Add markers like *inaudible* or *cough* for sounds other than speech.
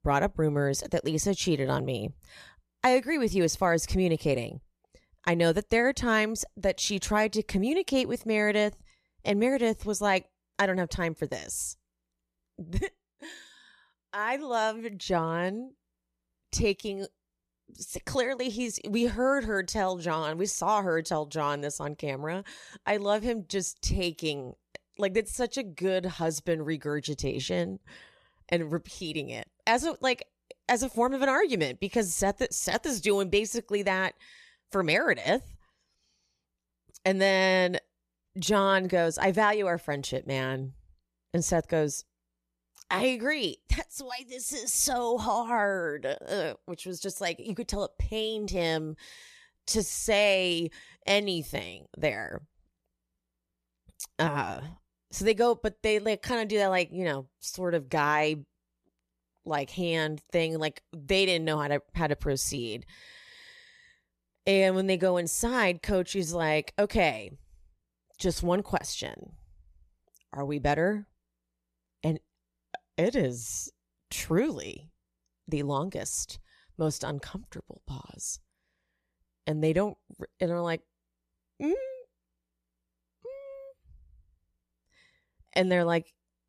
brought up rumors that Lisa cheated on me. I agree with you as far as communicating. I know that there are times that she tried to communicate with Meredith and Meredith was like, I don't have time for this. *laughs* I love John taking clearly he's we heard her tell John, we saw her tell John this on camera. I love him just taking like that's such a good husband regurgitation. And repeating it as a like as a form of an argument because Seth Seth is doing basically that for Meredith. And then John goes, I value our friendship, man. And Seth goes, I agree. That's why this is so hard. Ugh, which was just like you could tell it pained him to say anything there. Uh so they go but they like kind of do that like, you know, sort of guy like hand thing like they didn't know how to how to proceed. And when they go inside, coach is like, "Okay, just one question. Are we better?" And it is truly the longest most uncomfortable pause. And they don't and they're like, mm. And they're like,